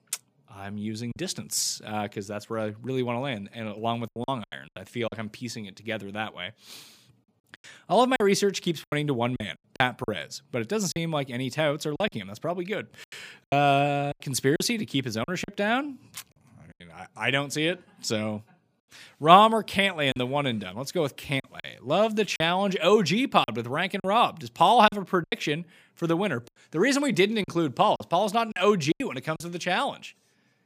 i'm using distance because uh, that's where i really want to land and along with the long irons i feel like i'm piecing it together that way all of my research keeps pointing to one man pat perez but it doesn't seem like any touts are liking him that's probably good uh, conspiracy to keep his ownership down i mean i, I don't see it so Rom or Cantley in the one and done. Let's go with Cantley. Love the challenge. OG pod with Rankin rob. Does Paul have a prediction for the winner? The reason we didn't include Paul is Paul's not an OG when it comes to the challenge.